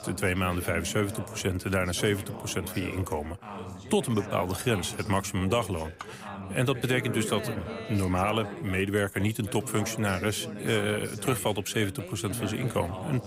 twee maanden 75% en daarna 70% van je inkomen. Tot een bepaalde grens, het maximum dagloon. En dat betekent dus dat een normale medewerker, niet een topfunctionaris, eh, terugvalt op 70% van zijn inkomen. Een